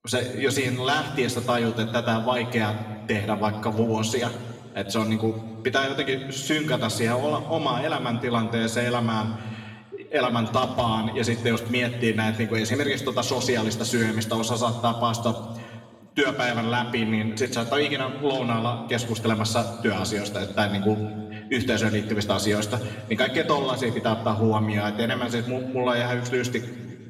jos siihen lähtiessä tajut, että tätä on vaikea tehdä vaikka vuosia, että se on niinku, pitää jotenkin synkata siihen omaan elämäntilanteeseen, elämän, tapaan ja sitten just miettiä näitä niin kuin esimerkiksi tuota sosiaalista syömistä, osa saattaa päästä työpäivän läpi, niin sitten sä et ole ikinä lounaalla keskustelemassa työasioista tai niin kuin yhteisöön liittyvistä asioista. Niin kaikkea tollaisia pitää ottaa huomioon. Et enemmän siis mulla on ihan yksi lysti,